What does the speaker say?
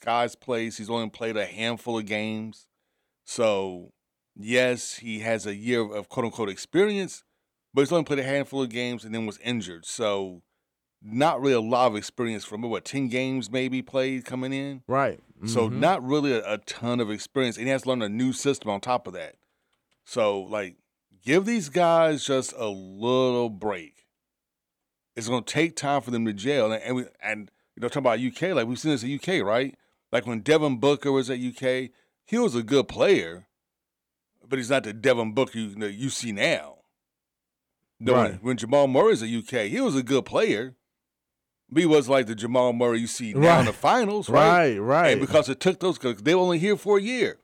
place, he's only played a handful of games. So, yes, he has a year of quote unquote experience, but he's only played a handful of games and then was injured. So. Not really a lot of experience from what, 10 games maybe played coming in? Right. Mm-hmm. So not really a, a ton of experience. And he has to learn a new system on top of that. So, like, give these guys just a little break. It's going to take time for them to jail. And, and, we, and you know, talking about UK, like, we've seen this in UK, right? Like, when Devin Booker was at UK, he was a good player. But he's not the Devin Booker you, you see now. No, right. When, when Jamal Murray's at UK, he was a good player. We was like the Jamal Murray you see down right. the finals, right? Right. right. Hey, because it took those, guys. they were only here for a year,